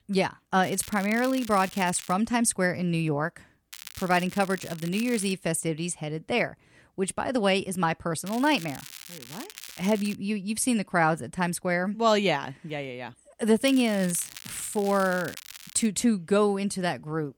yeah uh, it's primarily broadcast from Times Square in New York providing coverage of the New Year's Eve festivities headed there which by the way is my personal nightmare. Wait, what? Have you you you've seen the crowds at Times Square? Well, yeah. Yeah, yeah, yeah. The thing is for to to go into that group.